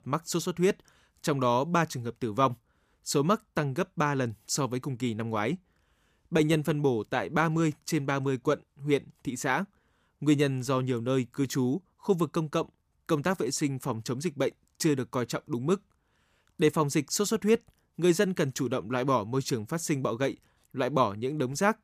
mắc sốt xuất huyết, trong đó 3 trường hợp tử vong. Số mắc tăng gấp 3 lần so với cùng kỳ năm ngoái. Bệnh nhân phân bổ tại 30 trên 30 quận, huyện, thị xã. Nguyên nhân do nhiều nơi cư trú, khu vực công cộng, công tác vệ sinh phòng chống dịch bệnh chưa được coi trọng đúng mức. Để phòng dịch sốt xuất huyết, người dân cần chủ động loại bỏ môi trường phát sinh bọ gậy, loại bỏ những đống rác,